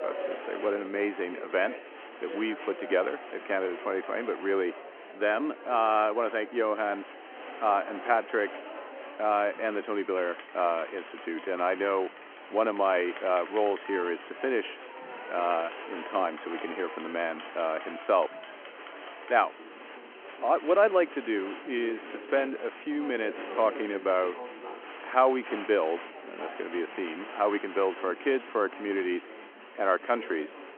to say, what an amazing event! That we've put together at Canada 2020, but really them. Uh, I want to thank Johan uh, and Patrick uh, and the Tony Blair uh, Institute. And I know one of my uh, roles here is to finish uh, in time, so we can hear from the man uh, himself. Now, I, what I'd like to do is to spend a few minutes talking about how we can build, and that's going to be a theme: how we can build for our kids, for our communities, and our countries,